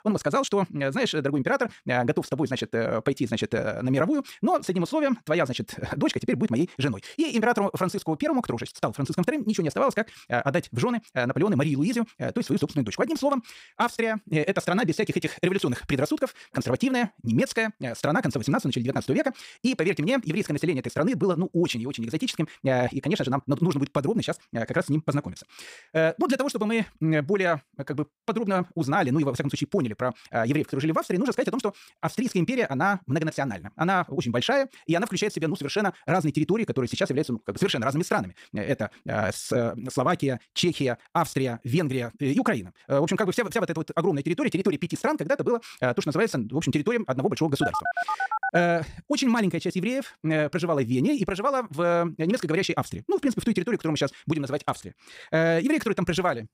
Он ему сказал что, знаешь, дорогой император, готов с тобой значит, пойти значит, на мировую, но с одним условием твоя, значит, дочка теперь будет моей женой. И императору Франциску I, который уже стал Франциском II, ничего не оставалось, как отдать в жены Наполеона Марии Луизию, то есть свою собственную дочку. Одним словом, Австрия ⁇ это страна без всяких этих революционных предрассудков, консервативная. Немецкая страна конца 18 начале 19 века и поверьте мне, еврейское население этой страны было ну, очень и очень экзотическим. И, конечно же, нам нужно будет подробно сейчас как раз с ним познакомиться, ну, для того чтобы мы более как бы, подробно узнали, ну и во всяком случае поняли про евреев, которые жили в Австрии, нужно сказать о том, что. Австрийская империя, она многонациональна, она очень большая и она включает в себя ну совершенно разные территории, которые сейчас являются ну как бы совершенно разными странами. Это э, Словакия, Чехия, Австрия, Венгрия и Украина. В общем, как бы вся вся вот эта вот огромная территория, территория пяти стран, когда-то была э, то, что называется в общем территорием одного большого государства. Э-э-э очень маленькая часть евреев э, проживала в Вене и проживала в э, говорящей Австрии. Ну, в принципе, в той территории, которую мы сейчас будем называть Австрией. Э, евреи, которые там проживали,